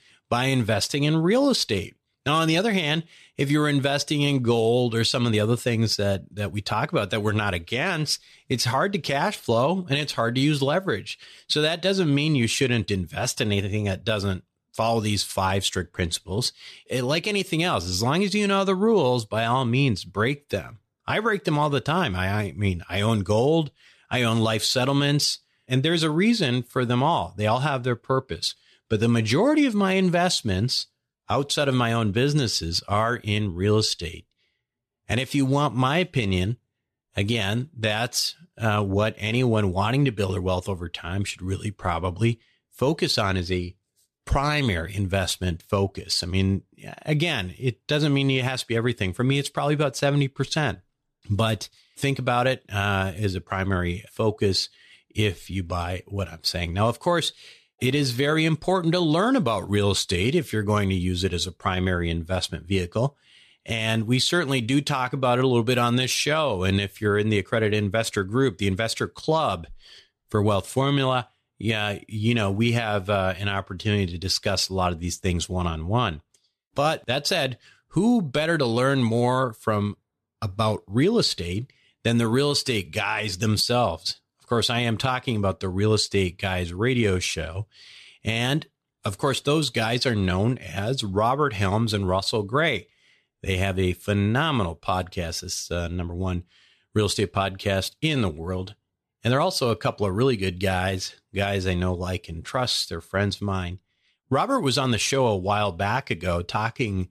by investing in real estate now on the other hand if you're investing in gold or some of the other things that, that we talk about that we're not against it's hard to cash flow and it's hard to use leverage so that doesn't mean you shouldn't invest in anything that doesn't follow these five strict principles like anything else as long as you know the rules by all means break them i break them all the time i, I mean i own gold i own life settlements and there's a reason for them all. They all have their purpose. But the majority of my investments, outside of my own businesses, are in real estate. And if you want my opinion, again, that's uh, what anyone wanting to build their wealth over time should really probably focus on as a primary investment focus. I mean, again, it doesn't mean it has to be everything. For me, it's probably about seventy percent. But think about it uh, as a primary focus. If you buy what I'm saying. Now, of course, it is very important to learn about real estate if you're going to use it as a primary investment vehicle. And we certainly do talk about it a little bit on this show. And if you're in the accredited investor group, the investor club for wealth formula, yeah, you know, we have uh, an opportunity to discuss a lot of these things one on one. But that said, who better to learn more from about real estate than the real estate guys themselves? Of course i am talking about the real estate guys radio show and of course those guys are known as robert helms and russell gray they have a phenomenal podcast it's uh, number one real estate podcast in the world and they're also a couple of really good guys guys i know like and trust they're friends of mine robert was on the show a while back ago talking